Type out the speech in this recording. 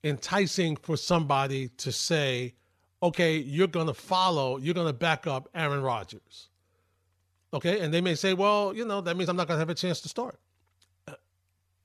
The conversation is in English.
enticing for somebody to say okay you're going to follow you're going to back up Aaron Rodgers okay and they may say well you know that means i'm not going to have a chance to start